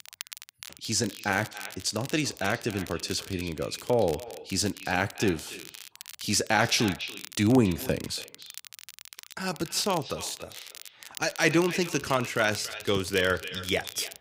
He's an act it's not that he's active in participating in God's call. He's an active he's actually doing things. Ah but Saul does stuff. I, I don't think the contrast goes there yet.